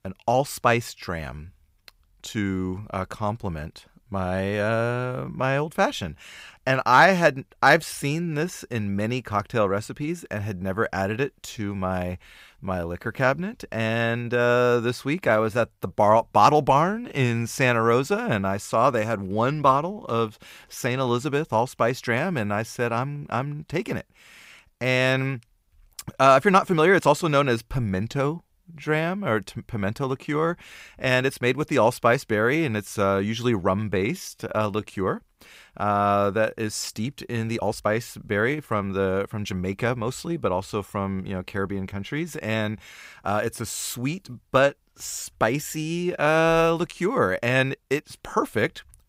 an allspice dram to uh, complement my uh, my old fashioned, and I had I've seen this in many cocktail recipes and had never added it to my my liquor cabinet. And uh, this week I was at the Bottle Barn in Santa Rosa, and I saw they had one bottle of Saint Elizabeth all-spice dram, and I said am I'm, I'm taking it. And uh, if you're not familiar, it's also known as pimento dram or t- pimento liqueur. And it's made with the allspice berry, and it's uh, usually rum based uh, liqueur uh, that is steeped in the allspice berry from, the, from Jamaica mostly, but also from you know, Caribbean countries. And uh, it's a sweet but spicy uh, liqueur, and it's perfect